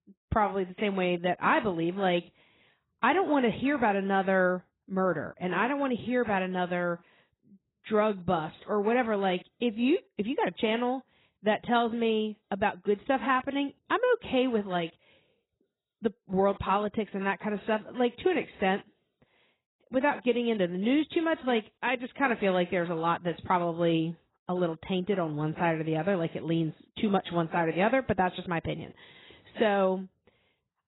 probably the same way that i believe like i don't want to hear about another murder and i don't want to hear about another drug bust or whatever like if you if you got a channel that tells me about good stuff happening i'm okay with like the world politics and that kind of stuff like to an extent Without getting into the news too much, like I just kind of feel like there's a lot that's probably a little tainted on one side or the other, like it leans too much one side or the other. But that's just my opinion. So